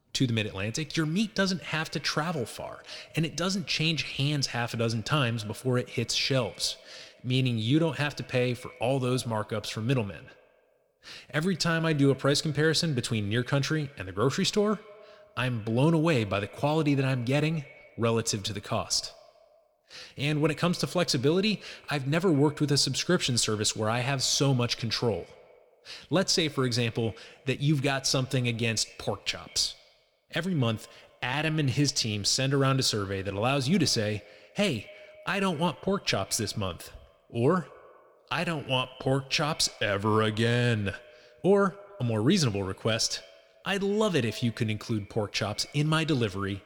to the Mid Atlantic, your meat doesn't have to travel far and it doesn't change hands half a dozen times before it hits shelves, meaning you don't have to pay for all those markups from middlemen. Every time I do a price comparison between Near Country and the grocery store, I'm blown away by the quality that I'm getting relative to the cost. And when it comes to flexibility, I've never worked with a subscription service where I have so much control. Let's say, for example, that you've got something against pork chops. Every month, Adam and his team send around a survey that allows you to say, Hey, I don't want pork chops this month. Or, I don't want pork chops ever again. Or, a more reasonable request, I'd love it if you could include pork chops in my delivery